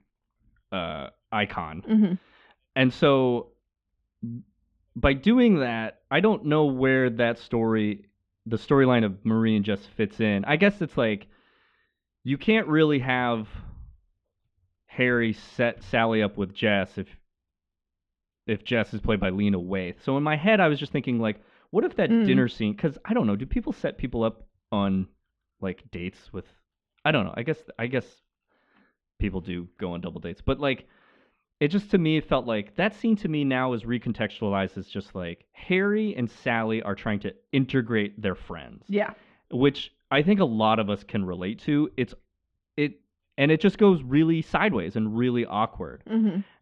uh, icon. Mm-hmm. And so... By doing that, I don't know where that story the storyline of Marie and Jess fits in. I guess it's like you can't really have Harry set Sally up with Jess if if Jess is played by Lena Waithe. So in my head I was just thinking like what if that mm. dinner scene cuz I don't know, do people set people up on like dates with I don't know. I guess I guess people do go on double dates, but like it just to me, it felt like that scene to me now is recontextualized as just like Harry and Sally are trying to integrate their friends. Yeah. Which I think a lot of us can relate to. It's, it, and it just goes really sideways and really awkward. Mm-hmm.